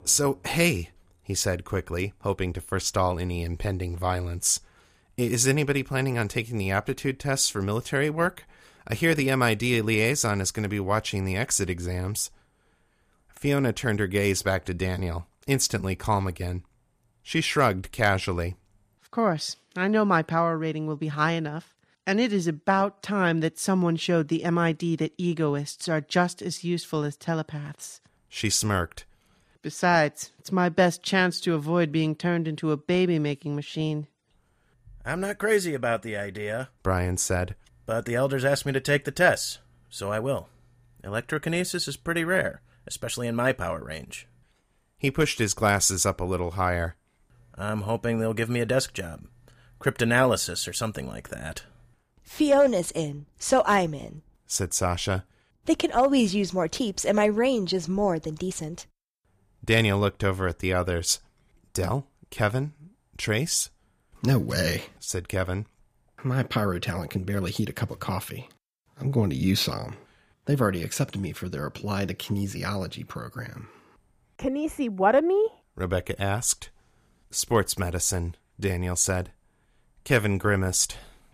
So, hey, he said quickly, hoping to forestall any impending violence. Is anybody planning on taking the aptitude tests for military work? I hear the MID liaison is going to be watching the exit exams. Fiona turned her gaze back to Daniel, instantly calm again. She shrugged casually. Of course, I know my power rating will be high enough, and it is about time that someone showed the MID that egoists are just as useful as telepaths. She smirked. Besides, it's my best chance to avoid being turned into a baby making machine. I'm not crazy about the idea, Brian said, but the elders asked me to take the tests, so I will. Electrokinesis is pretty rare, especially in my power range. He pushed his glasses up a little higher i'm hoping they'll give me a desk job cryptanalysis or something like that. fiona's in so i'm in said sasha they can always use more teeps and my range is more than decent daniel looked over at the others dell kevin trace no way said kevin my pyro talent can barely heat a cup of coffee i'm going to use they've already accepted me for their applied kinesiology program. kinesi what a me rebecca asked. Sports medicine, Daniel said. Kevin grimaced.